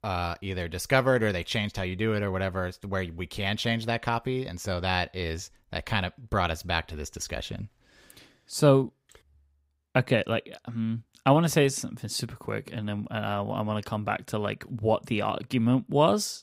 uh, either discovered or they changed how you do it or whatever, where we can change that copy, and so that is that kind of brought us back to this discussion. So okay like um, I want to say something super quick and then uh, I want to come back to like what the argument was